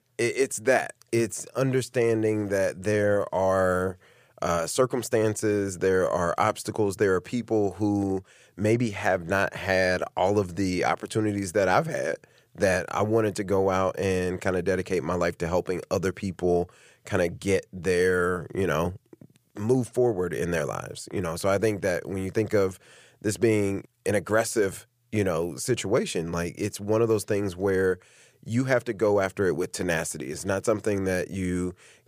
it's that. It's understanding that there are uh, circumstances, there are obstacles, there are people who maybe have not had all of the opportunities that I've had that I wanted to go out and kind of dedicate my life to helping other people kind of get their, you know, move forward in their lives, you know. So I think that when you think of this being an aggressive, you know, situation, like it's one of those things where. You have to go after it with tenacity. It's not something that you